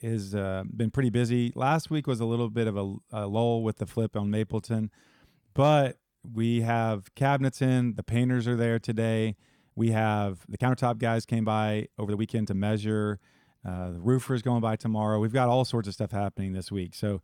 has uh, been pretty busy. Last week was a little bit of a, a lull with the flip on Mapleton, but we have cabinets in. The painters are there today. We have the countertop guys came by over the weekend to measure. Uh, the roofer going by tomorrow. We've got all sorts of stuff happening this week, so